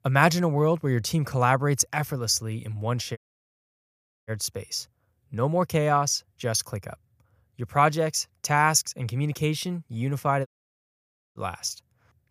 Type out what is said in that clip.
Imagine a world where your team collaborates effortlessly in one shared space. No more chaos, just ClickUp. Your projects, tasks, and communication unified at last.